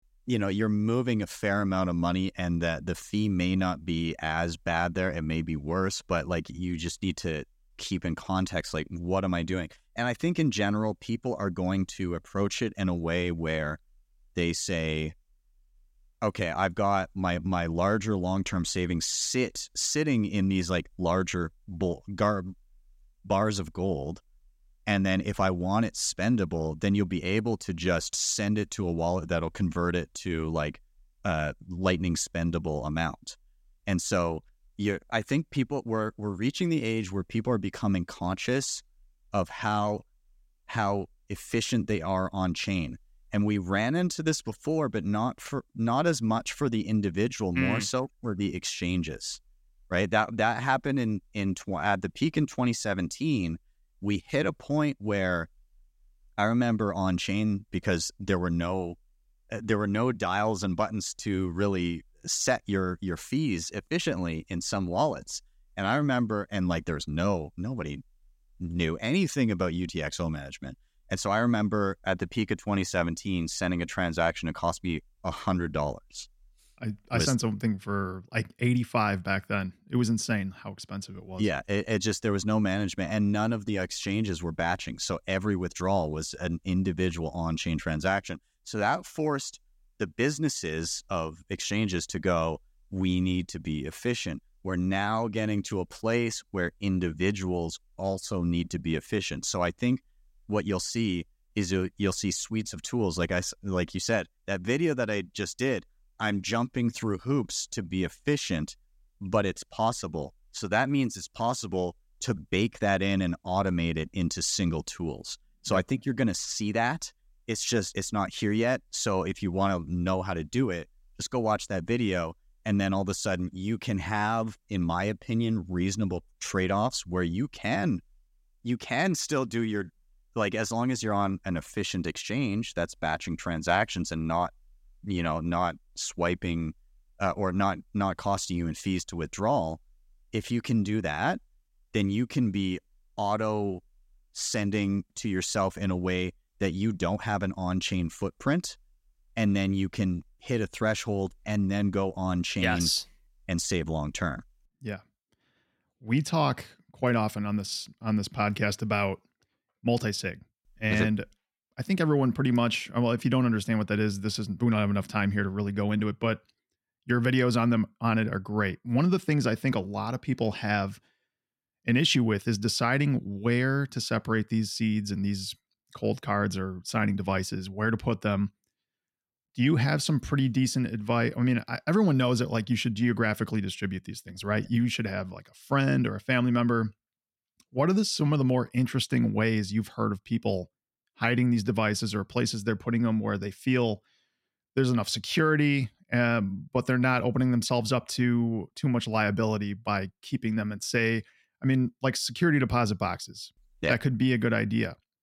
you know, you're moving a fair amount of money and that the fee may not be as bad there, it may be worse, but like you just need to keep in context like what am i doing and i think in general people are going to approach it in a way where they say okay i've got my my larger long term savings sit sitting in these like larger bol- gar- bars of gold and then if i want it spendable then you'll be able to just send it to a wallet that'll convert it to like a lightning spendable amount and so i think people we're, we're reaching the age where people are becoming conscious of how how efficient they are on chain and we ran into this before but not for not as much for the individual more mm. so for the exchanges right that that happened in in tw- at the peak in 2017 we hit a point where i remember on chain because there were no there were no dials and buttons to really set your your fees efficiently in some wallets. And I remember, and like there's no nobody knew anything about UTXO management. And so I remember at the peak of 2017 sending a transaction, it cost me a hundred dollars. I, I was, sent something for like 85 back then. It was insane how expensive it was. Yeah. It it just there was no management and none of the exchanges were batching. So every withdrawal was an individual on-chain transaction. So that forced the businesses of exchanges to go we need to be efficient we're now getting to a place where individuals also need to be efficient so i think what you'll see is you'll see suites of tools like i like you said that video that i just did i'm jumping through hoops to be efficient but it's possible so that means it's possible to bake that in and automate it into single tools so i think you're going to see that it's just it's not here yet so if you want to know how to do it just go watch that video and then all of a sudden you can have in my opinion reasonable trade offs where you can you can still do your like as long as you're on an efficient exchange that's batching transactions and not you know not swiping uh, or not not costing you in fees to withdraw if you can do that then you can be auto sending to yourself in a way that you don't have an on-chain footprint, and then you can hit a threshold and then go on-chain yes. and save long term. Yeah. We talk quite often on this on this podcast about multi-sig. And it- I think everyone pretty much well, if you don't understand what that is, this isn't we don't have enough time here to really go into it, but your videos on them on it are great. One of the things I think a lot of people have an issue with is deciding where to separate these seeds and these cold cards or signing devices where to put them do you have some pretty decent advice i mean I, everyone knows that like you should geographically distribute these things right you should have like a friend or a family member what are the, some of the more interesting ways you've heard of people hiding these devices or places they're putting them where they feel there's enough security um, but they're not opening themselves up to too much liability by keeping them at say i mean like security deposit boxes yep. that could be a good idea